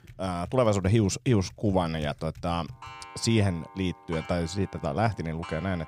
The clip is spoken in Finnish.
tulevaisuuden hius, hiuskuvan ja tota, Siihen liittyen, tai siitä tämä lähti, niin lukee näin,